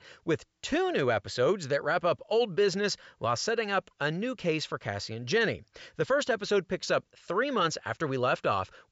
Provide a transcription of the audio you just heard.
with two new episodes that wrap up old business while setting up a new case for Cassie and Jenny. The first episode picks up three months after we left off